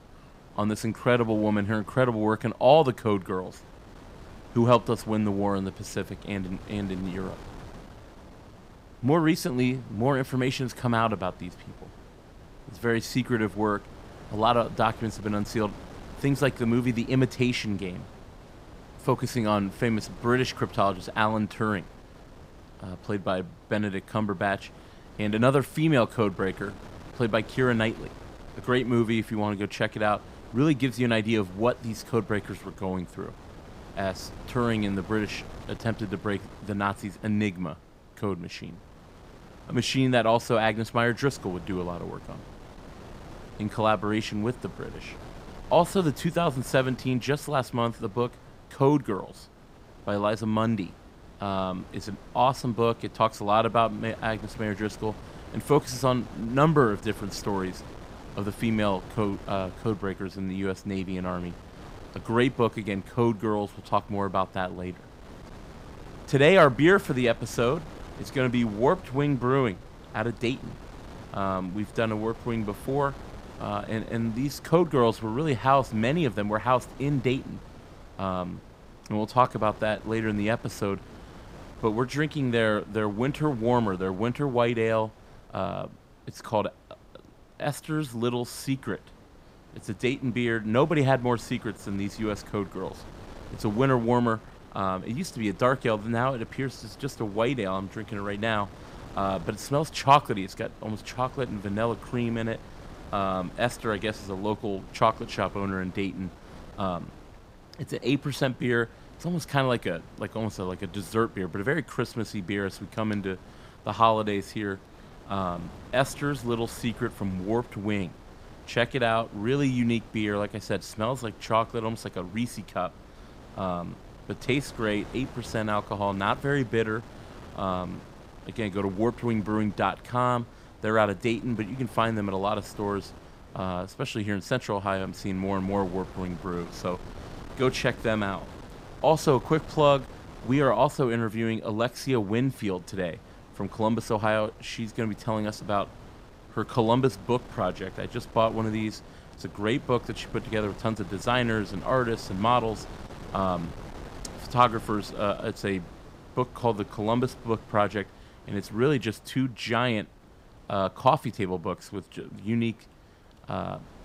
On this incredible woman, her incredible work, and all the code girls who helped us win the war in the Pacific and in, and in Europe. More recently, more information has come out about these people. It's very secretive work. A lot of documents have been unsealed. Things like the movie *The Imitation Game*, focusing on famous British cryptologist Alan Turing, uh, played by Benedict Cumberbatch, and another female codebreaker, played by Kira Knightley. A great movie if you want to go check it out. Really gives you an idea of what these codebreakers were going through as Turing and the British attempted to break the Nazis' Enigma code machine. A machine that also Agnes Meyer Driscoll would do a lot of work on in collaboration with the British. Also, the 2017, just last month, the book Code Girls by Eliza Mundy um, is an awesome book. It talks a lot about May- Agnes Meyer Driscoll and focuses on a number of different stories. Of the female code uh, codebreakers in the U.S. Navy and Army, a great book again. Code Girls. We'll talk more about that later. Today, our beer for the episode is going to be Warped Wing Brewing out of Dayton. Um, we've done a Warped Wing before, uh, and and these Code Girls were really housed. Many of them were housed in Dayton, um, and we'll talk about that later in the episode. But we're drinking their their winter warmer, their winter white ale. Uh, it's called. Esther's little secret. It's a Dayton beer. Nobody had more secrets than these U.S. code girls. It's a winter warmer. Um, it used to be a dark ale. but Now it appears it's just a white ale. I'm drinking it right now, uh, but it smells chocolatey. It's got almost chocolate and vanilla cream in it. Um, Esther, I guess, is a local chocolate shop owner in Dayton. Um, it's an eight percent beer. It's almost kind of like a like almost a, like a dessert beer, but a very Christmassy beer as we come into the holidays here. Um, Esther's Little Secret from Warped Wing. Check it out. Really unique beer. Like I said, smells like chocolate, almost like a Reese cup, um, but tastes great. 8% alcohol, not very bitter. Um, again, go to warpedwingbrewing.com. They're out of Dayton, but you can find them at a lot of stores, uh, especially here in Central Ohio. I'm seeing more and more Warped Wing Brew, so go check them out. Also, a quick plug. We are also interviewing Alexia Winfield today. From Columbus, Ohio. She's going to be telling us about her Columbus book project. I just bought one of these. It's a great book that she put together with tons of designers and artists and models, um, photographers. Uh, it's a book called The Columbus Book Project, and it's really just two giant uh, coffee table books with unique uh,